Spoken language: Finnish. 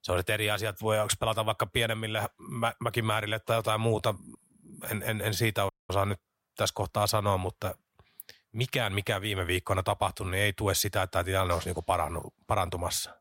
se on että eri asiat. Voi pelata vaikka pienemmille mä, mäkin tai jotain muuta. En, en, en siitä osaa nyt tässä kohtaa sanoa, mutta Mikään, mikä viime viikkoina tapahtunut, niin ei tue sitä, että tilanne olisi parannut, parantumassa.